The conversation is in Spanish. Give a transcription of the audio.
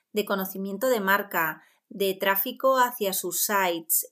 de conocimiento de marca, de tráfico hacia sus sites,